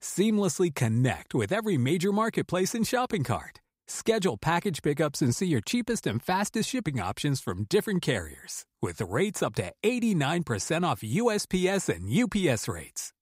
seamlessly connect with every major marketplace and shopping cart. Schedule package pickups and see your cheapest and fastest shipping options from different carriers with rates up to 89% off USPS and UPS rates.